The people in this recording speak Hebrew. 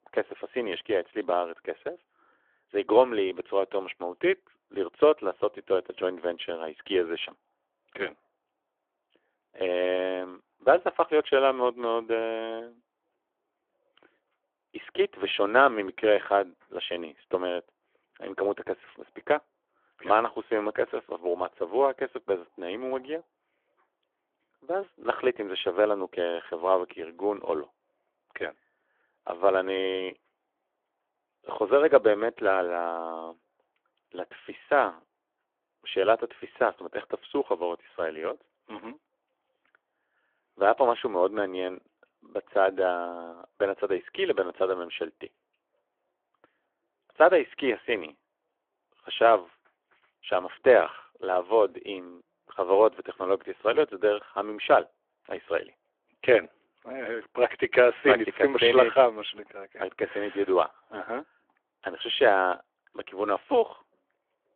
כסף הסיני ישקיע אצלי בארץ כסף, זה יגרום לי בצורה יותר משמעותית לרצות לעשות איתו את הג'וינט ונצ'ר העסקי הזה שם. כן. ואז זה הפך להיות שאלה מאוד מאוד עסקית ושונה ממקרה אחד לשני. זאת אומרת, האם כמות הכסף מספיקה? כן. מה אנחנו עושים עם הכסף? עבור מה צבוע הכסף? באיזה תנאים הוא מגיע? ואז נחליט אם זה שווה לנו כחברה וכארגון או לא. כן. אבל אני חוזר רגע באמת ל- ל- לתפיסה, שאלת התפיסה, זאת אומרת, איך תפסו חברות ישראליות, והיה פה משהו מאוד מעניין בצד ה... בין הצד העסקי לבין הצד הממשלתי. הצד העסקי הסיני חשב שהמפתח לעבוד עם... חברות וטכנולוגיות ישראליות זה דרך הממשל הישראלי. כן, פרקטיקה סינית, שיא משלכה, מה שנקרא, כן. פרקטיקה סינית ידועה. Uh-huh. אני חושב שבכיוון שה... ההפוך,